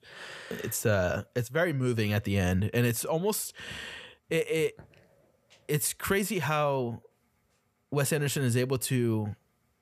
it's uh, it's very moving at the end, and it's almost it—it's it, crazy how Wes Anderson is able